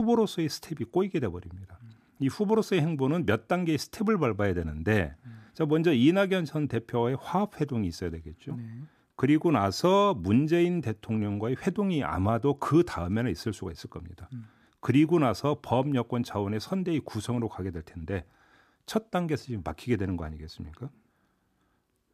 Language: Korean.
스텝이 꼬이게 되어 버립니다. 음. 이 후보로서의 행보는 몇 단계의 스텝을 밟아야 되는데 음. 자, 먼저 이낙연 전 대표와의 화합 회동이 있어야 되겠죠. 네. 그리고 나서 문재인 대통령과의 회동이 아마도 그 다음에는 있을 수가 있을 겁니다. 음. 그리고 나서 법여권 차원의 선대위 구성으로 가게 될 텐데 첫 단계에서 지금 막히게 되는 거 아니겠습니까?